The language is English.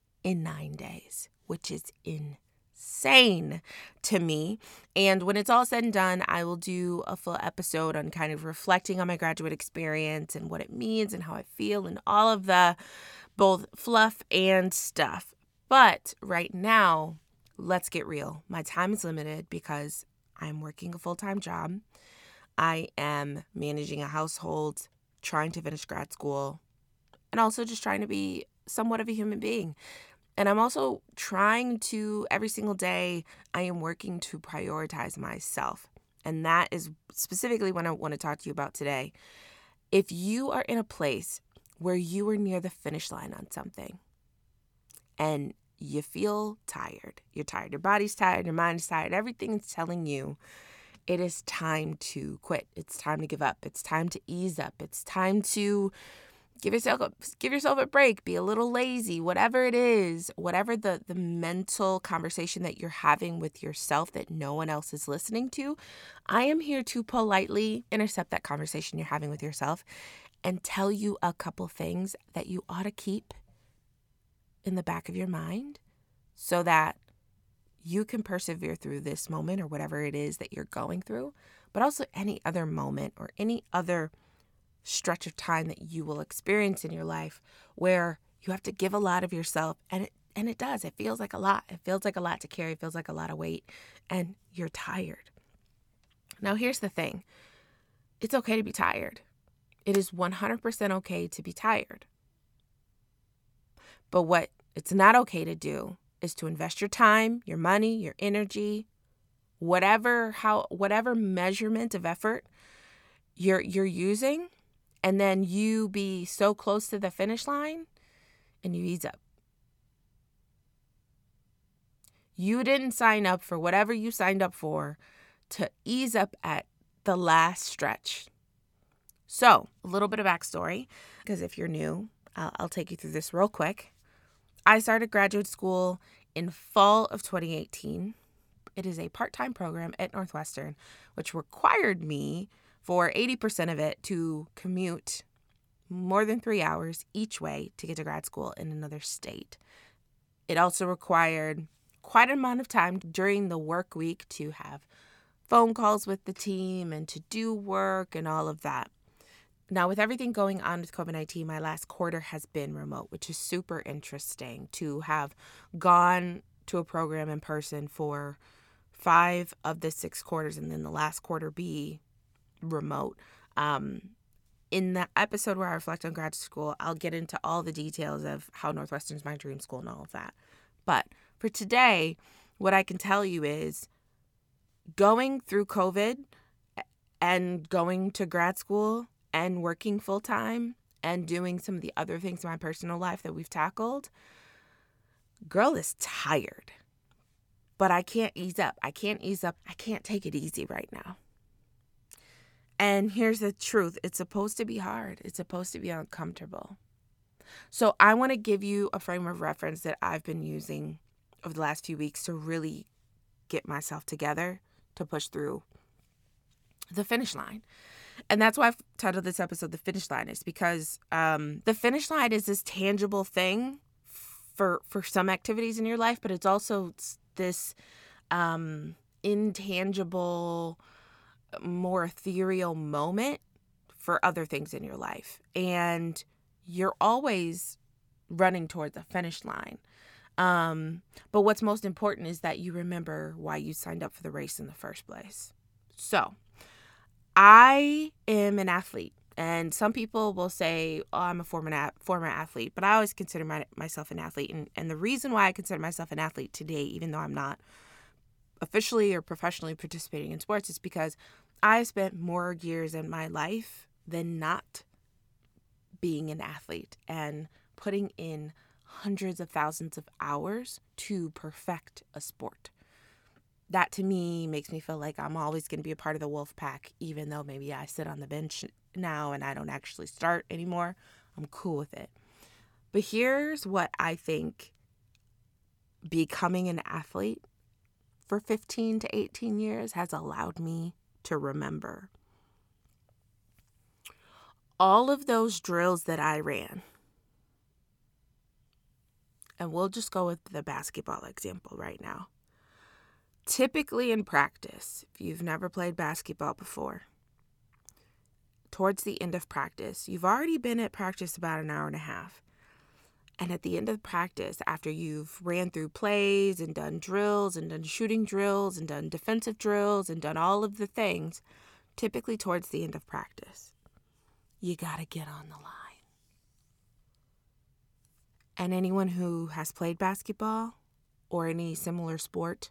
in nine days, which is insane to me. And when it's all said and done, I will do a full episode on kind of reflecting on my graduate experience and what it means and how I feel and all of the both fluff and stuff. But right now, let's get real. My time is limited because I'm working a full time job. I am managing a household, trying to finish grad school, and also just trying to be somewhat of a human being. And I'm also trying to, every single day, I am working to prioritize myself. And that is specifically what I want to talk to you about today. If you are in a place where you are near the finish line on something and you feel tired, you're tired, your body's tired, your mind's tired, everything is telling you. It is time to quit. It's time to give up. It's time to ease up. It's time to give yourself, give yourself a break, be a little lazy, whatever it is, whatever the, the mental conversation that you're having with yourself that no one else is listening to. I am here to politely intercept that conversation you're having with yourself and tell you a couple things that you ought to keep in the back of your mind so that. You can persevere through this moment or whatever it is that you're going through, but also any other moment or any other stretch of time that you will experience in your life where you have to give a lot of yourself, and it and it does. It feels like a lot. It feels like a lot to carry. It feels like a lot of weight, and you're tired. Now, here's the thing: it's okay to be tired. It is 100% okay to be tired. But what it's not okay to do. Is to invest your time, your money, your energy, whatever how, whatever measurement of effort you're you're using, and then you be so close to the finish line, and you ease up. You didn't sign up for whatever you signed up for to ease up at the last stretch. So a little bit of backstory, because if you're new, I'll, I'll take you through this real quick. I started graduate school in fall of 2018. It is a part time program at Northwestern, which required me for 80% of it to commute more than three hours each way to get to grad school in another state. It also required quite an amount of time during the work week to have phone calls with the team and to do work and all of that. Now, with everything going on with COVID nineteen, my last quarter has been remote, which is super interesting to have gone to a program in person for five of the six quarters, and then the last quarter be remote. Um, in the episode where I reflect on grad school, I'll get into all the details of how Northwestern is my dream school and all of that. But for today, what I can tell you is going through COVID and going to grad school. And working full time and doing some of the other things in my personal life that we've tackled, girl is tired. But I can't ease up. I can't ease up. I can't take it easy right now. And here's the truth it's supposed to be hard, it's supposed to be uncomfortable. So I wanna give you a frame of reference that I've been using over the last few weeks to really get myself together to push through the finish line. And that's why I've titled this episode The Finish Line is because um, the finish line is this tangible thing for for some activities in your life, but it's also this um, intangible, more ethereal moment for other things in your life. And you're always running towards the finish line. Um, but what's most important is that you remember why you signed up for the race in the first place. So. I am an athlete and some people will say oh I'm a former, former athlete but I always consider my, myself an athlete and, and the reason why I consider myself an athlete today even though I'm not officially or professionally participating in sports is because I' spent more years in my life than not being an athlete and putting in hundreds of thousands of hours to perfect a sport. That to me makes me feel like I'm always going to be a part of the wolf pack, even though maybe I sit on the bench now and I don't actually start anymore. I'm cool with it. But here's what I think becoming an athlete for 15 to 18 years has allowed me to remember all of those drills that I ran. And we'll just go with the basketball example right now. Typically, in practice, if you've never played basketball before, towards the end of practice, you've already been at practice about an hour and a half. And at the end of practice, after you've ran through plays and done drills and done shooting drills and done defensive drills and done all of the things, typically, towards the end of practice, you got to get on the line. And anyone who has played basketball or any similar sport,